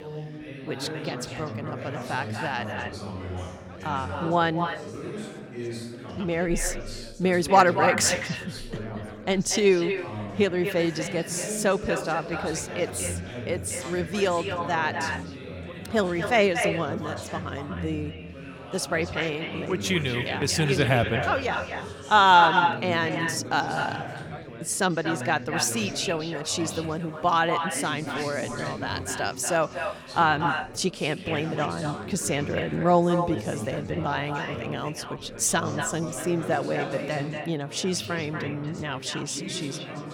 which gets broken up by the fact that uh, one Mary's Mary's water breaks and two Hillary Faye just gets so pissed off because it's it's revealed that Hillary Faye is the one that's behind the the spray paint and they, which you knew yeah. as soon you as it knew. happened oh yeah um, and uh, somebody's got the receipt showing that she's the one who bought it and signed for it and all that stuff so um, she can't blame it on cassandra and roland because they had been buying everything else which it sounds it seems that way but then you know she's framed and now she's she's